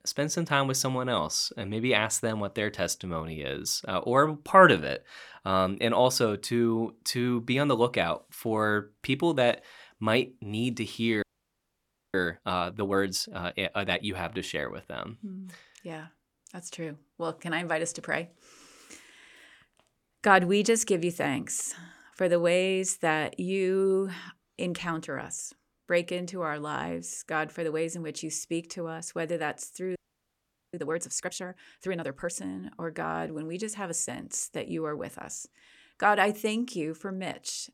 spend some time with someone else, and maybe ask them what their testimony is uh, or part of it. Um, and also to to be on the lookout for people that. Might need to hear uh, the words uh, uh, that you have to share with them. Yeah, that's true. Well, can I invite us to pray? God, we just give you thanks for the ways that you encounter us, break into our lives. God, for the ways in which you speak to us, whether that's through the words of scripture, through another person, or God, when we just have a sense that you are with us. God, I thank you for Mitch